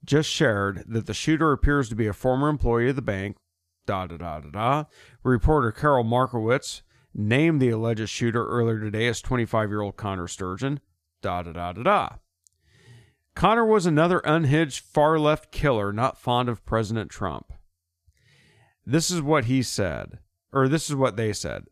just shared that the shooter appears to be a former employee of the bank. da da da Reporter Carol Markowitz named the alleged shooter earlier today as 25-year-old Connor Sturgeon. da da da Connor was another unhinged far-left killer not fond of President Trump. This is what he said or this is what they said.